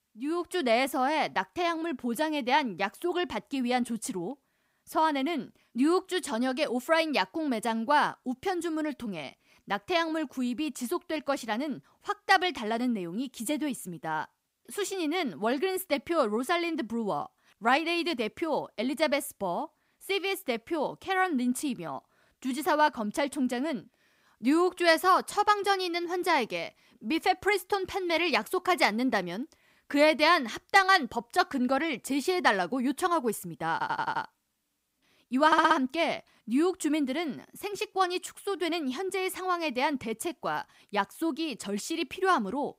뉴욕주 내에서의 낙태약물 보장에 대한 약속을 받기 위한 조치로 서한에는 뉴욕주 전역의 오프라인 약국 매장과 우편 주문을 통해 낙태약물 구입이 지속될 것이라는 확답을 달라는 내용이 기재돼 있습니다. 수신인은 월그린스 대표 로살린드 브루어, 라이데이드 대표 엘리자베스 버, CVS 대표 캐런 린치이며 주지사와 검찰총장은 뉴욕주에서 처방전이 있는 환자에게 미페 프리스톤 판매를 약속하지 않는다면 그에 대한 합당한 법적 근거를 제시해 달라고 요청하고 있습니다. 이와 함께 뉴욕 주민들은 생식권이 축소되는 현재의 상황에 대한 대책과 약속이 절실히 필요함으로